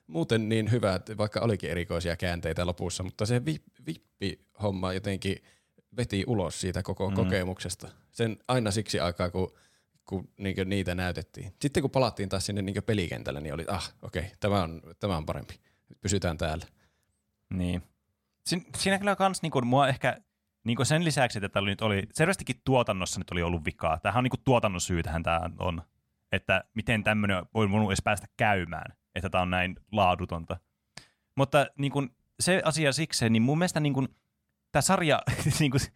muuten niin hyvä, vaikka olikin erikoisia käänteitä lopussa, mutta se vippi vi, vi, homma jotenkin veti ulos siitä koko mm. kokemuksesta. Sen aina siksi aikaa, kun, kun niitä näytettiin. Sitten kun palattiin taas sinne pelikentälle, niin oli ah, okei, okay, tämä, on, tämä on parempi, pysytään täällä. Niin. Si- siinä kyllä myös niinku mua ehkä niinku sen lisäksi, että nyt oli selvästikin tuotannossa nyt oli ollut vikaa. Tämähän niinku on tähän tämä on, että miten tämmöinen voi voinut edes päästä käymään että tämä on näin laadutonta. Mutta niin kun, se asia siksi, niin mun mielestä niin tämä sarja niin kun,